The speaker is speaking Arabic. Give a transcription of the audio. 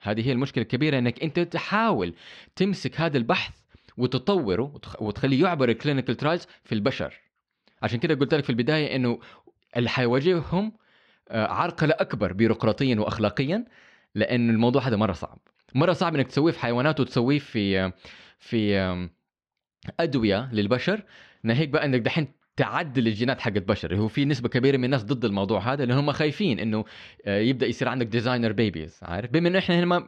هذه هي المشكله الكبيره انك انت تحاول تمسك هذا البحث وتطوره وتخليه يعبر الكلينيكال ترايلز في البشر عشان كده قلت لك في البدايه انه اللي حيواجههم عرقله اكبر بيروقراطيا واخلاقيا لانه الموضوع هذا مره صعب مره صعب انك تسويه في حيوانات وتسويه في في ادويه للبشر ناهيك إن بقى انك دحين تعدل الجينات حق البشر هو في نسبه كبيره من الناس ضد الموضوع هذا لان هم خايفين انه يبدا يصير عندك ديزاينر بيبيز عارف بما انه احنا هنا ما